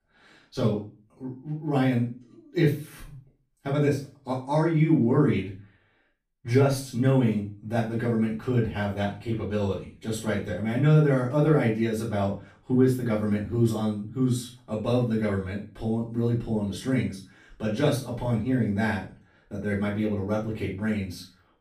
so ryan if how about this are, are you worried just knowing that the government could have that capability just right there i mean i know that there are other ideas about who is the government who's on who's above the government pulling really pulling the strings but just upon hearing that that they might be able to replicate brains